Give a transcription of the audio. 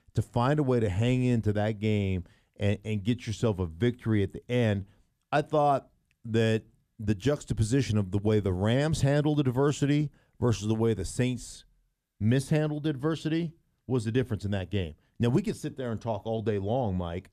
to find a way to hang into that game and and get yourself a victory at the end. I thought that the juxtaposition of the way the Rams handled the diversity versus the way the Saints mishandled adversity was the difference in that game. Now we could sit there and talk all day long, Mike,